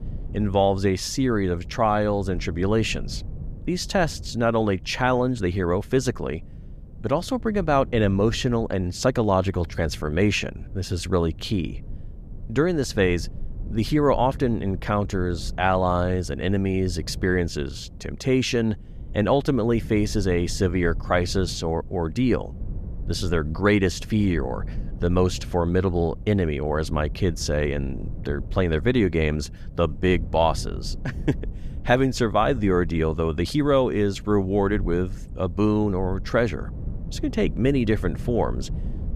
involves a series of trials and tribulations. These tests not only challenge the hero physically, but also bring about an emotional and psychological transformation. This is really key. During this phase, the hero often encounters allies and enemies, experiences temptation, and ultimately faces a severe crisis or ordeal. This is their greatest fear or the most formidable enemy, or as my kids say, and they're playing their video games, the big bosses. Having survived the ordeal, though, the hero is rewarded with a boon or treasure. This so can take many different forms,